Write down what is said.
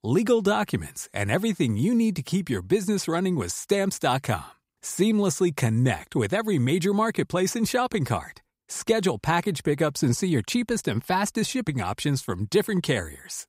legal documents, and everything you need to keep your business running with Stamps.com. Seamlessly connect with every major marketplace and shopping cart. Schedule package pickups and see your cheapest and fastest shipping options from different carriers.